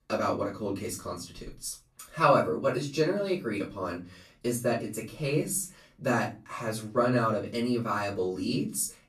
about what a cold case constitutes. However, what is generally agreed upon is that it's a case that has run out of any viable leads